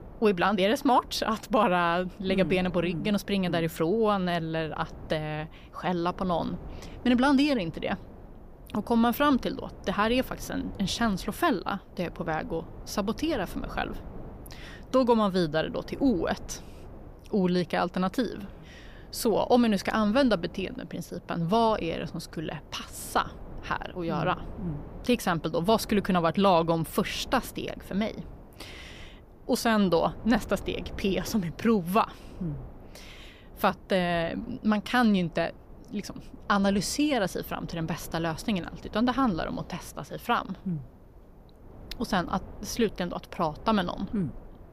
Och ibland är det smart att bara lägga benen på ryggen och springa mm. därifrån eller att eh, skälla på någon. Men ibland är det inte det. Och kommer man fram till att det här är faktiskt en, en känslofälla, det är på väg att sabotera för mig själv. Då går man vidare då till O, olika alternativ. Så om jag nu ska använda beteendeprincipen, vad är det som skulle passa här att göra? Mm. Mm. Till exempel, då, vad skulle kunna vara ett lagom första steg för mig? Och sen då nästa steg, P som är prova. Mm. För att eh, man kan ju inte liksom, analysera sig fram till den bästa lösningen alltid, utan det handlar om att testa sig fram. Mm. Och sen att slutligen då, att prata med någon. Mm.